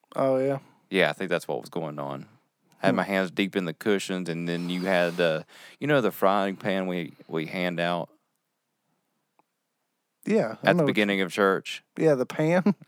Oh yeah, yeah. I think that's what was going on. I hmm. had my hands deep in the cushions, and then you had, the, uh, you know, the frying pan we, we hand out. Yeah, I at know. the beginning of church. Yeah, the